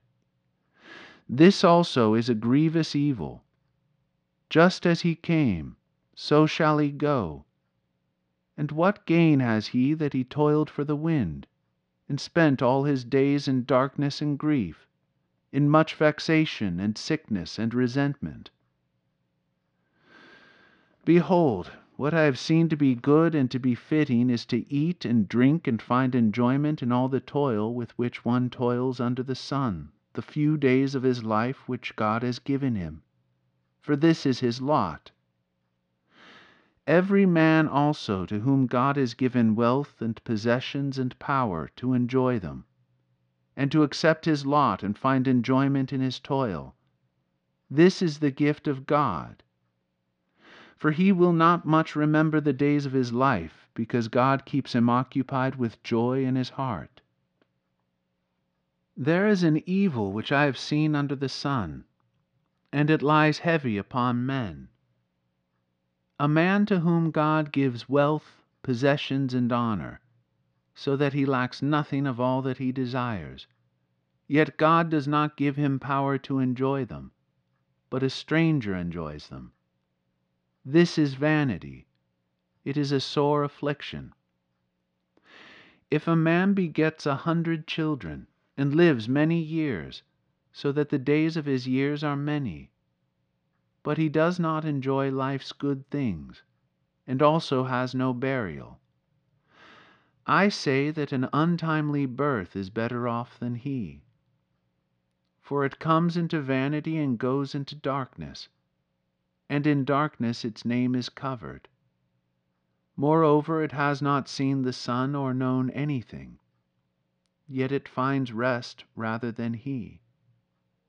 This also is a grievous evil. Just as he came, so shall he go. And what gain has he that he toiled for the wind, and spent all his days in darkness and grief, in much vexation and sickness and resentment? Behold, what I have seen to be good and to be fitting is to eat and drink and find enjoyment in all the toil with which one toils under the sun, the few days of his life which God has given him, for this is his lot. Every man also to whom God has given wealth and possessions and power to enjoy them, and to accept his lot and find enjoyment in his toil, this is the gift of God. For he will not much remember the days of his life because God keeps him occupied with joy in his heart. There is an evil which I have seen under the sun, and it lies heavy upon men. A man to whom God gives wealth, possessions, and honor, so that he lacks nothing of all that he desires, yet God does not give him power to enjoy them, but a stranger enjoys them. This is vanity. It is a sore affliction. If a man begets a hundred children and lives many years, so that the days of his years are many, but he does not enjoy life's good things and also has no burial, I say that an untimely birth is better off than he. For it comes into vanity and goes into darkness. And in darkness its name is covered. Moreover, it has not seen the sun or known anything, yet it finds rest rather than he.